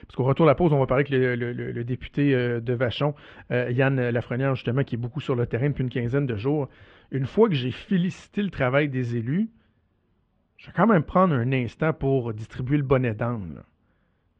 Puisqu'on retourne la pause, on va parler avec le, le, le, le député de Vachon, euh, Yann Lafrenière, justement, qui est beaucoup sur le terrain depuis une quinzaine de jours. Une fois que j'ai félicité le travail des élus, je vais quand même prendre un instant pour distribuer le bonnet d'âme. Là.